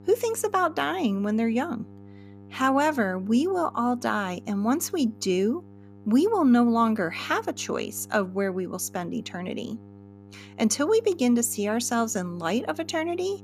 Who thinks about dying when they're young? However, we will all die and once we do, we will no longer have a choice of where we will spend eternity until we begin to see ourselves in light of eternity